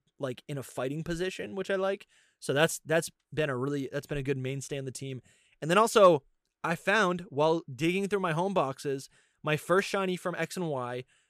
Like in a fighting position, which I like, so that's that's been a really that's been a good mainstay on the team. And then also, I found while digging through my home boxes, my first shiny from X and Y. Uh,